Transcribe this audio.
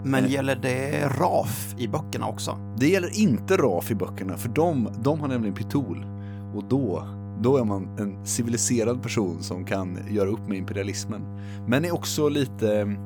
Men Nej. gäller det RAF i böckerna också? Det gäller inte RAF i böckerna, för de, de har nämligen pitol. Och då, då är man en civiliserad person som kan göra upp med imperialismen. Men är också lite,